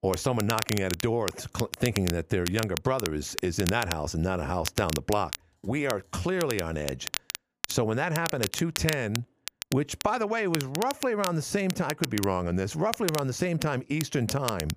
or someone knocking at a door thinking that their younger brother is, is in that house and not a house down the block we are clearly on edge so when that happened at 210 which by the way was roughly around the same time i could be wrong on this roughly around the same time eastern time